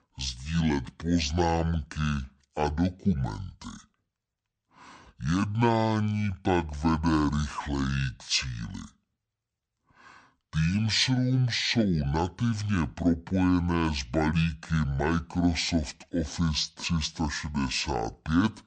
sdílet poznámky a dokumenty. Jednání pak vede rychleji k cíli. Teams Rooms jsou nativně propojené s balíky Microsoft Office 365